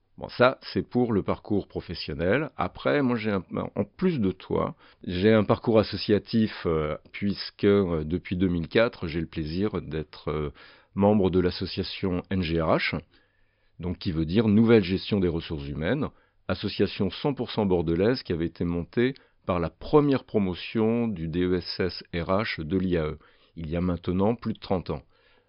Bon, ça c'est pour le parcours professionnel. Après, moi j'ai un... en plus de toi j'ai un parcours associatif euh, puisque euh, depuis 2004 j'ai le plaisir d'être euh, membre de l'association NGRH, donc qui veut dire nouvelle gestion des ressources humaines, association 100% bordelaise qui avait été montée par la première promotion du DESS RH de l'IAE. Il y a maintenant plus de 30 ans.